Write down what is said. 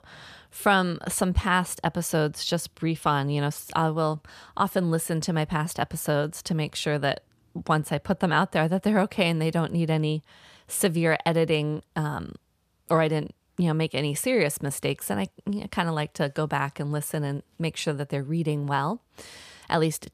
from some past episodes just brief on you know i will often listen to my past episodes to make sure that once i put them out there that they're okay and they don't need any severe editing um, or i didn't you know make any serious mistakes and i you know, kind of like to go back and listen and make sure that they're reading well at least